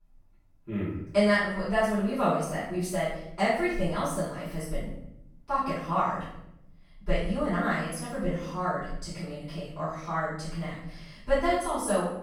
and that that's what we've always said. we've said everything else in life has been fucking hard, but you and i it's never been hard to communicate or hard to connect, but that's also